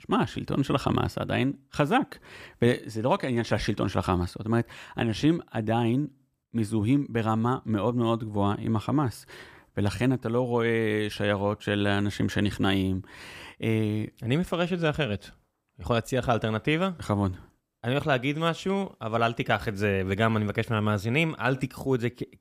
שמע, השלטון של החמאס עדיין חזק. וזה לא רק העניין של השלטון של החמאס, זאת אומרת, אנשים עדיין מזוהים ברמה מאוד מאוד גבוהה עם החמאס. ולכן אתה לא רואה שיירות של אנשים שנכנעים. אני מפרש את זה אחרת. יכול להציע לך אלטרנטיבה? בכבוד. אני הולך להגיד משהו, אבל אל תיקח את זה, וגם אני מבקש מהמאזינים, אל תיקחו את זה,